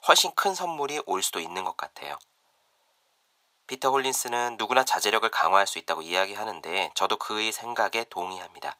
훨씬 큰 선물이 올 수도 있는 것 같아요 피터 홀린스는 누구나 자제력을 강화할 수 있다고 이야기하는데 저도 그의 생각에 동의합니다